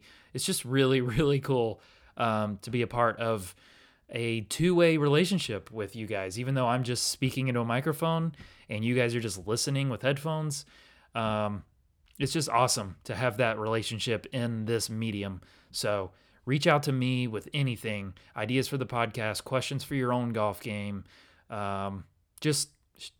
It's just really, really cool um, to be a part of a two way relationship with you guys. Even though I'm just speaking into a microphone and you guys are just listening with headphones, um, it's just awesome to have that relationship in this medium. So, reach out to me with anything ideas for the podcast questions for your own golf game um, just